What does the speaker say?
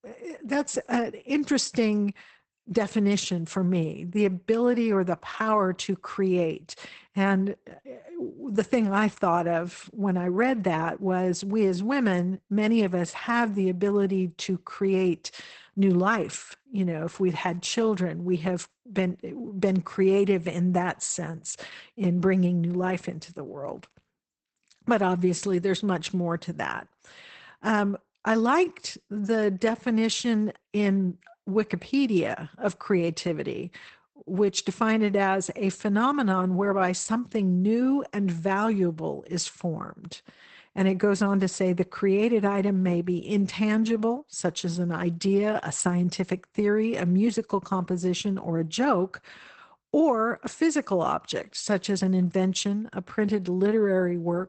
that's an interesting definition for me the ability or the power to create. And the thing I thought of when I read that was we as women, many of us have the ability to create new life. You know, if we've had children, we have been, been creative in that sense in bringing new life into the world. But obviously, there's much more to that. Um, I liked the definition in Wikipedia of creativity, which defined it as a phenomenon whereby something new and valuable is formed. And it goes on to say the created item may be intangible, such as an idea, a scientific theory, a musical composition, or a joke. Or a physical object, such as an invention, a printed literary